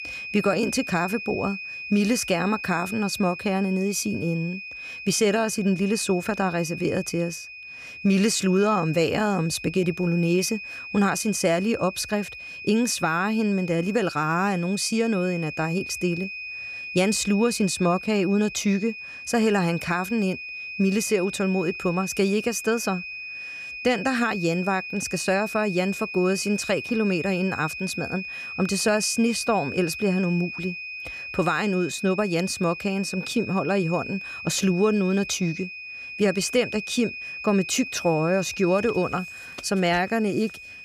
Vi går ind til kaffebordet. Mille skærmer kaffen og småkærne ned i sin ende. Vi sætter os i den lille sofa, der er reserveret til os. Mille sluder om vejret, om spaghetti bolognese. Hun har sin særlige opskrift. Ingen svarer hende, men det er alligevel rare, at nogen siger noget, end at der er helt stille. Jan sluger sin småkage uden at tykke. Så hælder han kaffen ind. Mille ser utålmodigt på mig. Skal I ikke afsted så? Den, der har Janvagten, skal sørge for, at Jan får gået sine tre kilometer inden aftensmaden. Om det så er snestorm, ellers bliver han umulig. På vejen ud snupper Jan småkagen, som Kim holder i hånden, og sluger den uden at tykke. Vi har bestemt, at Kim går med tyk trøje og skjorte under, så mærkerne ikke